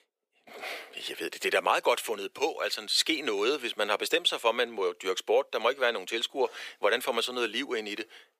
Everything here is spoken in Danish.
Jeg ved det. er da meget godt fundet på. Altså, ske noget, hvis man har bestemt sig for, at man må dyrke sport, der må ikke være nogen tilskuer. Hvordan får man så noget liv ind i det?